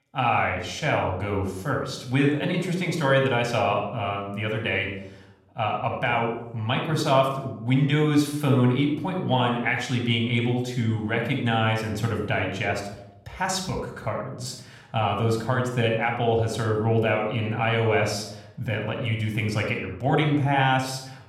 I shall go first with an interesting story that I saw um, the other day. Uh, about Microsoft Windows Phone 8.1 actually being able to recognize and sort of digest passbook cards. Uh, those cards that Apple has sort of rolled out in iOS that let you do things like get your boarding pass